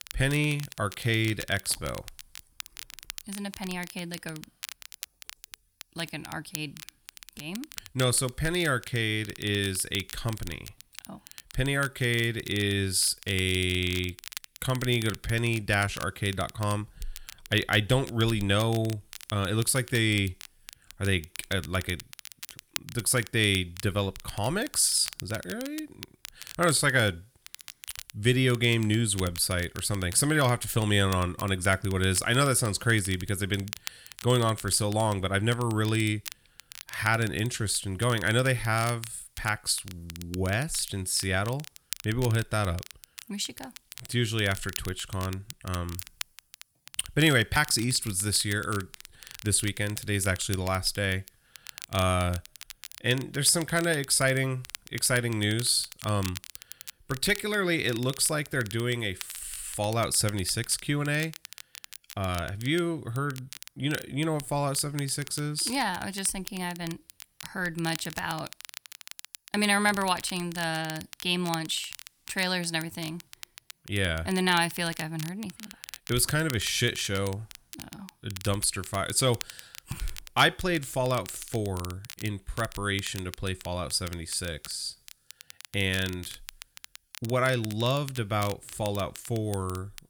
Penny Arcade Expo. Isn't a Penny Arcade like a like an arcade? Game, no, so Penny Arcade is a company. Oh, Penny Arcade is a company. You go to penny arcade.com. I I don't really know. Uh, it looks like they are they uh, like it, looks like they develop comics. Is that right? I don't know, it's like a video game news website or something. Somebody will have to fill me in on, on exactly what it is. I know that sounds crazy because they've been going on for so long, but I've never really. Had an interest in going. I know they have PAX West in Seattle. Maybe we'll hit that up. We should go. It's usually after TwitchCon, um, but anyway, PAX East was this year or this weekend. Today's actually the last day, uh, and there's some kind of exciting, exciting news. Um, particularly, it looks like they're doing a Fallout 76 Q and A. Uh, have you heard? You know, you know what Fallout Seventy Six is? Yeah, I was just thinking I haven't heard much about I mean, I remember watching the game launch trailers and everything. Yeah. And then now I feel like I haven't heard anything about it. It was kind of a shit show. Oh. A dumpster fire. So I played Fallout Four in preparation to play Fallout seventy six. And what I loved about Fallout Four